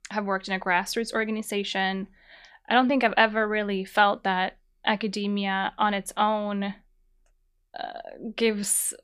have worked in a grassroots organization i don't think i've ever really felt that academia on its own uh, gives